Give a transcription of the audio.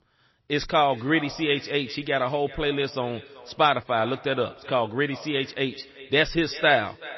it's called Gritty C H H. He got a whole playlist on Spotify. Look that up. It's called Gritty C H H. That's his style.